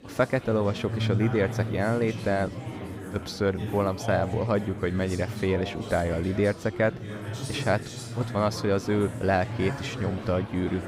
a fekete és a lidércek jelenléte többször gólam szájából hagyjuk, hogy mennyire fél és utálja a lidérceket, és hát ott van az, hogy az ő lelkét is nyomta a gyűrű.